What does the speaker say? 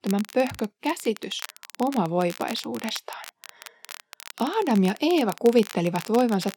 pöhkö käsitys oma voipaisuudestaan. Aadam ja Eeva kuvittelivat voivansa